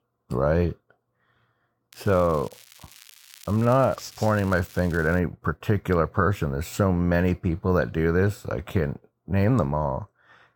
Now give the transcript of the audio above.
right? So I'm not pointing my finger at any particular person. There's so many people that do this, I can't name them all,